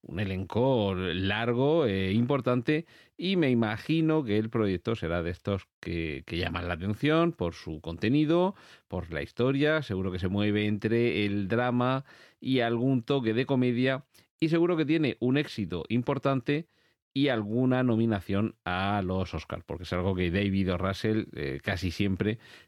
un elenco largo e eh, importante, y me imagino que el proyecto será de estos que, que llaman la atención por su contenido, por la historia. Seguro que se mueve entre el drama y algún toque de comedia, y seguro que tiene un éxito importante y alguna nominación a los Oscars, porque es algo que David Russell eh, casi siempre